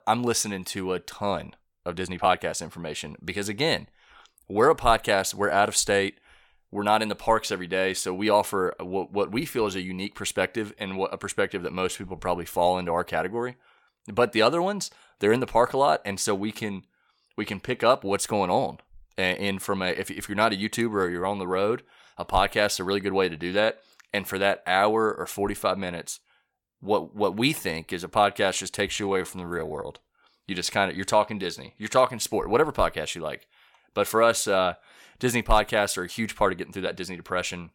I'm listening to a ton of Disney podcast information because again. We're a podcast. We're out of state. We're not in the parks every day. So we offer what we feel is a unique perspective and a perspective that most people probably fall into our category. But the other ones, they're in the park a lot. And so we can, we can pick up what's going on. And from a, if you're not a YouTuber or you're on the road, a podcast is a really good way to do that. And for that hour or 45 minutes, what, what we think is a podcast just takes you away from the real world. You just kind of, you're talking Disney, you're talking sport, whatever podcast you like. But for us, uh, Disney podcasts are a huge part of getting through that Disney depression.